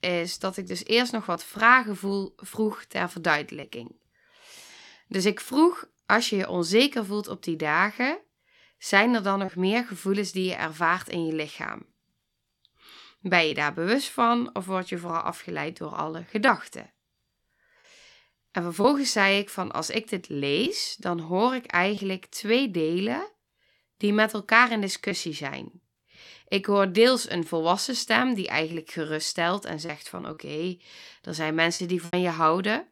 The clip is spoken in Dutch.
is dat ik dus eerst nog wat vragen voel, vroeg ter verduidelijking. Dus ik vroeg, als je je onzeker voelt op die dagen, zijn er dan nog meer gevoelens die je ervaart in je lichaam? Ben je daar bewust van of word je vooral afgeleid door alle gedachten? En vervolgens zei ik van als ik dit lees, dan hoor ik eigenlijk twee delen die met elkaar in discussie zijn. Ik hoor deels een volwassen stem die eigenlijk geruststelt en zegt van oké, okay, er zijn mensen die van je houden.